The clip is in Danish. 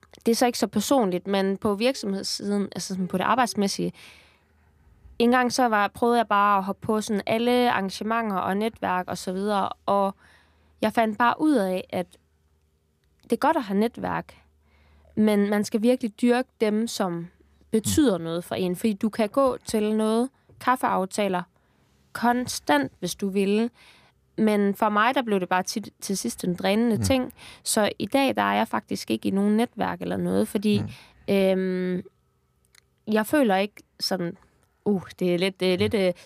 det er så ikke så personligt, men på virksomhedssiden, altså på det arbejdsmæssige, en gang så var, prøvede jeg bare at hoppe på sådan alle arrangementer og netværk osv., og, og jeg fandt bare ud af, at det er godt at have netværk, men man skal virkelig dyrke dem, som betyder noget for en, fordi du kan gå til noget kaffeaftaler konstant, hvis du ville. Men for mig, der blev det bare til, til sidst en drænende mm. ting. Så i dag, der er jeg faktisk ikke i nogen netværk, eller noget, fordi mm. øhm, jeg føler ikke sådan, uh, det er lidt, det er lidt uh,